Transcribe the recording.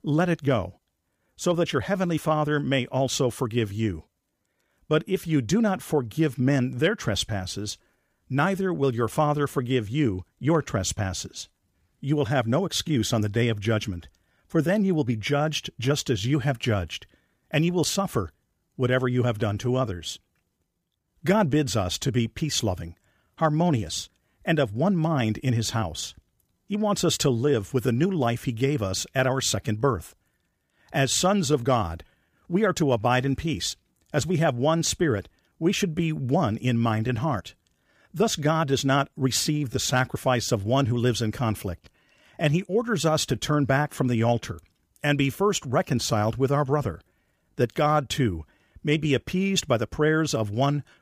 let it go, so that your heavenly Father may also forgive you. But if you do not forgive men their trespasses, neither will your Father forgive you your trespasses. You will have no excuse on the day of judgment. For then you will be judged just as you have judged, and you will suffer whatever you have done to others. God bids us to be peace loving, harmonious, and of one mind in His house. He wants us to live with the new life He gave us at our second birth. As sons of God, we are to abide in peace. As we have one Spirit, we should be one in mind and heart. Thus, God does not receive the sacrifice of one who lives in conflict. And he orders us to turn back from the altar and be first reconciled with our brother, that God, too, may be appeased by the prayers of one